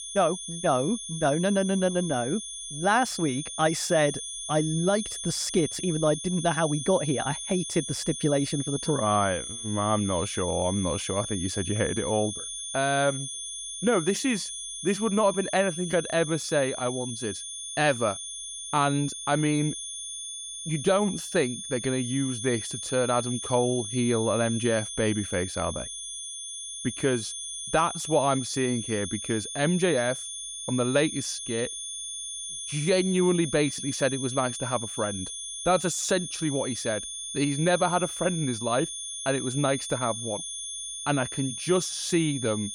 No, no, no, no, no, no, no, no. Last week, I said... I liked the skits, even though I didn't know how we got here. I hated the stipulation for the tour. Right, I'm not sure. I'm not sure. I think you said you hated it all. Um, no, this is this would not have been anything I'd ever say. I wanted ever, and I mean, you don't think they're going to use this to turn Adam Cole heel and MJF babyface, are they? Because that's what I'm seeing here. Because MJF on the latest skit genuinely basically said it was nice to have a friend. That's essentially what he said. That he's never had a friend in his life and it was nice to have one. And I can just see them